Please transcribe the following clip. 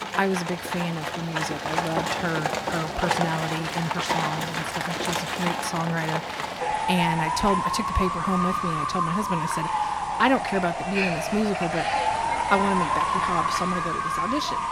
i was a big fan of her music i loved her her personality in her songs and stuff and she's a great songwriter and i told i took the paper home with me and i told my husband i said i don't care about the, being in this musical but i want to meet becky hobbs so i'm going to go to this audition